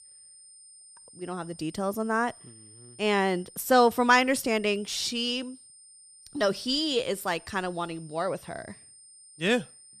we don't have the details on that. Mm -hmm. And so, from my understanding, she no he is like kind of wanting more with her yeah